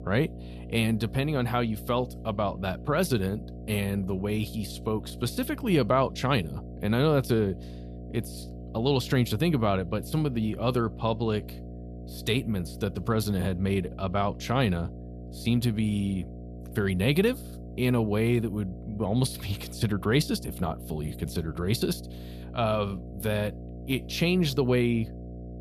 right and depending on how you felt about that president and the way he spoke specifically about china and i know that's a it's a little strange to think about it but some of the other public statements that the president had made about china seemed to be very negative in a way that would almost be considered racist if not fully considered racist uh, that it changed the way